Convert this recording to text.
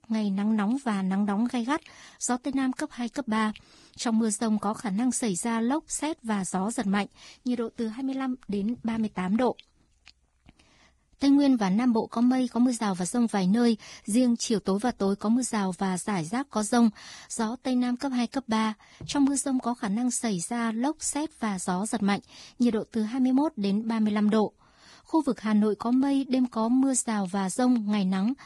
ngày nắng nóng và nắng nóng gai gắt, gió Tây Nam cấp 2, cấp 3. Trong mưa rông có khả năng xảy ra lốc, xét và gió giật mạnh, nhiệt độ từ 25 đến 38 độ. Tây Nguyên và Nam Bộ có mây, có mưa rào và rông vài nơi. Riêng chiều tối và tối có mưa rào và giải rác có rông. Gió Tây Nam cấp 2, cấp 3. Trong mưa rông có khả năng xảy ra lốc, xét và gió giật mạnh. Nhiệt độ từ 21 đến 35 độ. Khu vực Hà Nội có mây, đêm có mưa rào và rông, ngày nắng,